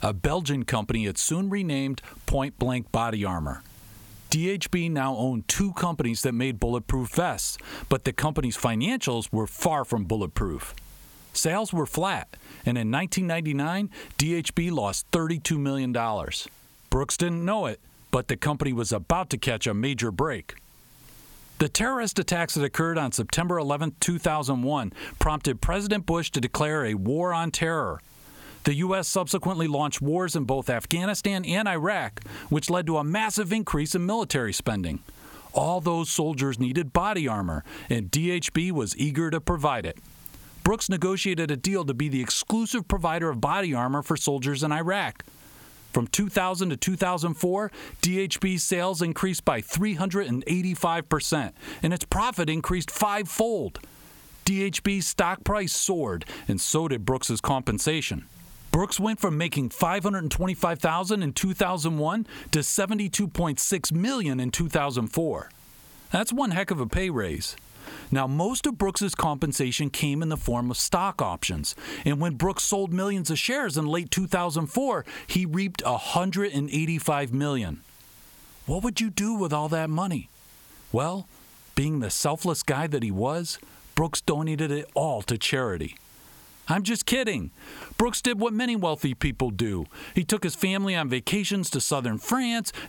a Belgian company it soon renamed Point Blank Body Armor. DHB now owned two companies that made bulletproof vests, but the company's financials were far from bulletproof. Sales were flat. And in 1999, DHB lost $32 million. Brooks didn't know it, but the company was about to catch a major break. The terrorist attacks that occurred on September 11, 2001, prompted President Bush to declare a war on terror. The U.S. subsequently launched wars in both Afghanistan and Iraq, which led to a massive increase in military spending. All those soldiers needed body armor, and DHB was eager to provide it brooks negotiated a deal to be the exclusive provider of body armor for soldiers in iraq from 2000 to 2004 d.h.b.'s sales increased by 385% and its profit increased fivefold d.h.b.'s stock price soared and so did Brooks's compensation brooks went from making $525,000 in 2001 to $72.6 million in 2004 that's one heck of a pay raise now most of Brooks's compensation came in the form of stock options, and when Brooks sold millions of shares in late 2004, he reaped 185 million. What would you do with all that money? Well, being the selfless guy that he was, Brooks donated it all to charity. I'm just kidding. Brooks did what many wealthy people do. He took his family on vacations to southern France